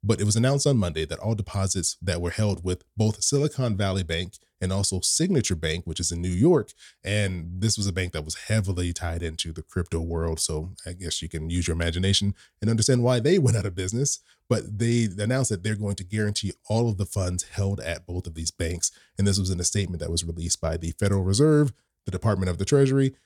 But it was announced on Monday that all deposits that were held with both Silicon Valley Bank and also Signature Bank, which is in New York. And this was a bank that was heavily tied into the crypto world. So I guess you can use your imagination and understand why they went out of business. But they announced that they're going to guarantee all of the funds held at both of these banks. And this was in a statement that was released by the Federal Reserve, the Department of the Treasury,